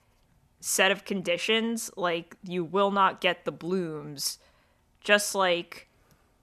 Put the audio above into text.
set of conditions like you will not get the blooms just like